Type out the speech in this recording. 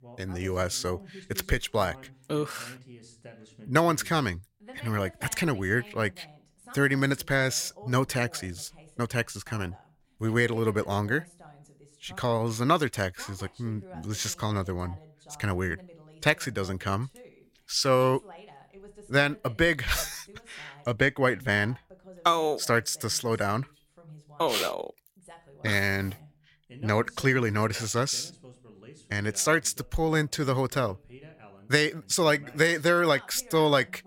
in the US, so it's pitch black. Oof. No one's coming. And we're like, that's kind of weird. Like thirty minutes pass, no taxis. No taxis coming. We wait a little bit longer she calls another taxi He's like mm, let's just call another one it's kind of weird taxi doesn't come so then a big a big white van oh. starts to slow down oh no and no clearly notices us and it starts to pull into the hotel they so like they they're like still like